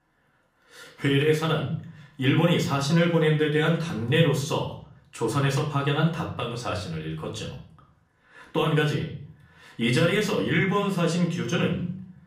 회례사란 일본이 사신을 보낸데 대한 답례로서 조선에서 파견한 답방 사신을 일컫죠. 또한 가지 이 자리에서 일본 사신 규조는.